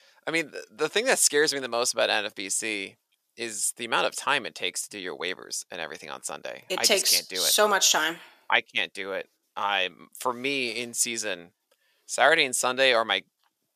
I mean the, the thing that scares me the most about NfBC is the amount of time it takes to do your waivers and everything on Sunday it I takes just can't do it so much time I can't do it i for me in season Saturday and Sunday are my